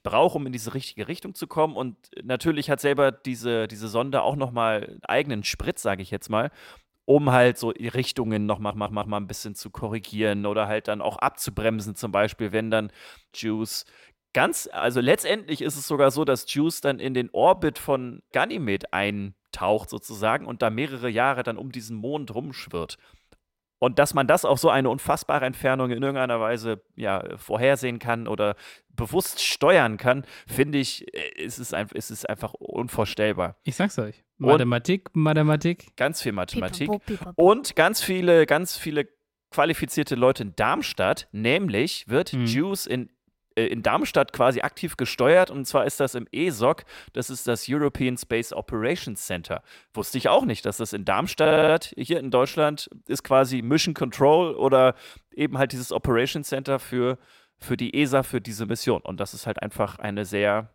braucht, um in diese richtige Richtung zu kommen. Und natürlich hat selber diese, diese Sonde auch noch mal eigenen Sprit, sage ich jetzt mal, um halt so die Richtungen noch mal ein bisschen zu korrigieren oder halt dann auch abzubremsen zum Beispiel, wenn dann Juice ganz also letztendlich ist es sogar so, dass Juice dann in den Orbit von Ganymed eintaucht sozusagen und da mehrere Jahre dann um diesen Mond rumschwirrt. Und dass man das auch so eine unfassbare Entfernung in irgendeiner Weise ja vorhersehen kann oder bewusst steuern kann, finde ich, ist es, ein, ist es einfach unvorstellbar. Ich sag's euch: Mathematik, Mathematik, Mathematik, ganz viel Mathematik piep-puh, piep-puh, piep-puh. und ganz viele, ganz viele qualifizierte Leute in Darmstadt. Nämlich wird hm. Juice in in Darmstadt quasi aktiv gesteuert und zwar ist das im ESOC, das ist das European Space Operations Center. Wusste ich auch nicht, dass das in Darmstadt hier in Deutschland ist quasi Mission Control oder eben halt dieses Operations Center für, für die ESA, für diese Mission. Und das ist halt einfach eine sehr,